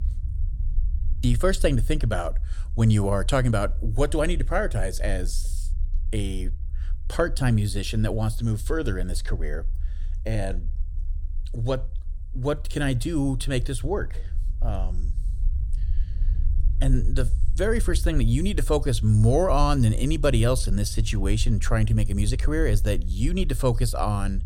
the first thing to think about when you are talking about what do I need to prioritize as a part-time musician that wants to move further in this career and what what can I do to make this work um, and the very first thing that you need to focus more on than anybody else in this situation trying to make a music career is that you need to focus on